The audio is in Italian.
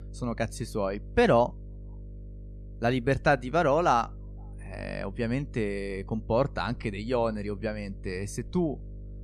sono cazzi suoi. Però la Libertà di parola, eh, ovviamente, comporta anche degli oneri. Ovviamente, e se tu,